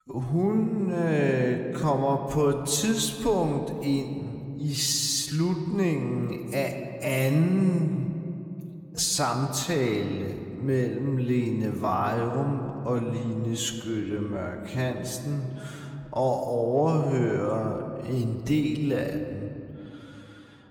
Hun øh, kommer på et tidspunkt ind i slutningen af anden samtale mellem Lene Weirum og Line Skytte Mørk Hansen og overhører en del af den.